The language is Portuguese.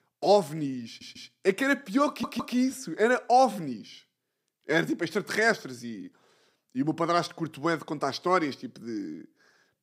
ovnis É que era pior que isso. Era ovnis Era, tipo, extraterrestres. E, e o meu padrasto curto-bedo contava histórias, tipo, de...